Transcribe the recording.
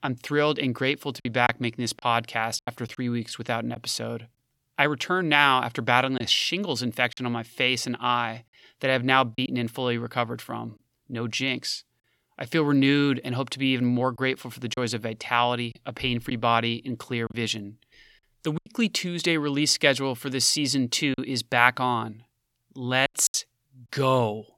I'm thrilled and grateful to be back making this podcast after three weeks without an episode. I return now after battling a shingles infection on my face and eye that I have now beaten and fully recovered from. No jinx. I feel renewed and hope to be even more grateful for the joys of vitality, a pain free body, and clear vision. The weekly Tuesday release schedule for this season two is back on. Let's go.